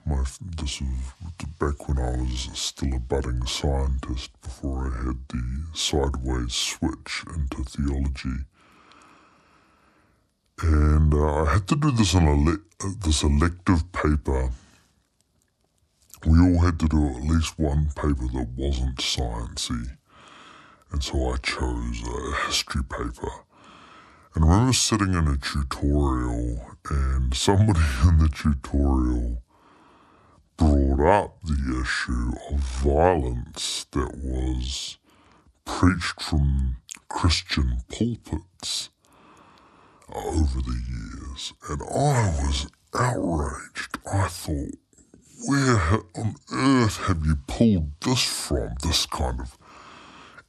my, this was back when i was still a budding scientist before i had the sideways switch into theology and uh, I had to do this on a le- this elective paper. We all had to do at least one paper that wasn't science-y. And so I chose a history paper. And I remember sitting in a tutorial and somebody in the tutorial brought up the issue of violence that was preached from Christian pulpits over the years. And I was outraged. I thought, where on earth have you pulled this from? This kind of